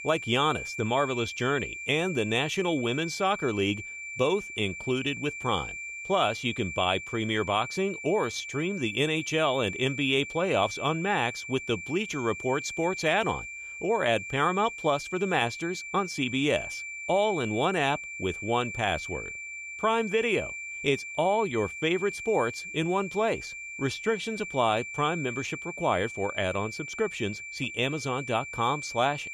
like Giannis: The Marvelous Journey and the National Women's Soccer League, both included with Prime. Plus, you can buy Premier Boxing or stream the NHL and NBA playoffs on Max with the Bleacher Report Sports add-on, or add Paramount Plus for the Masters on CBS all in one app with one password prime video it's all your favorite sports in one place restrictions apply prime membership required for add-on subscriptions see amazon.com slash